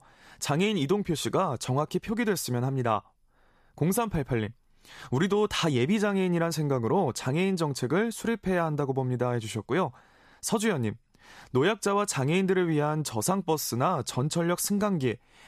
장애인 이동 표시가 정확히 표기됐으면 합니다. 0388님, 우리도 다 예비장애인이란 생각으로 장애인 정책을 수립해야 한다고 봅니다 해주셨고요. 서주연님, 노약자와 장애인들을 위한 저상버스나 전철역 승강기,